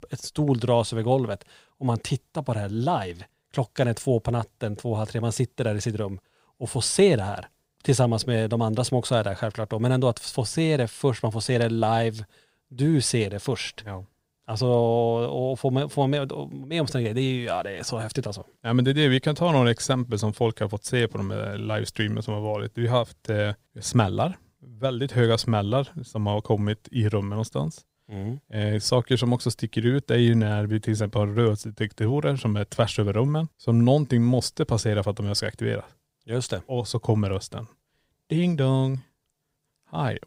ett stol dras över golvet och man tittar på det här live. Klockan är två på natten, två, och halv tre, man sitter där i sitt rum och får se det här tillsammans med de andra som också är där självklart då. men ändå att få se det först, man får se det live, du ser det först. Ja. Alltså och, och få med, få med, med om grejer, det är ju, ja, det är så häftigt alltså. Ja men det är det, vi kan ta några exempel som folk har fått se på de här livestreamer som har varit. Vi har haft eh, smällar, väldigt höga smällar som har kommit i rummen någonstans. Mm. Eh, saker som också sticker ut är ju när vi till exempel har rörelsedetektorer som är tvärs över rummen. Så någonting måste passera för att de ska aktiveras. Just det. Och så kommer rösten. Ding dong. Hi,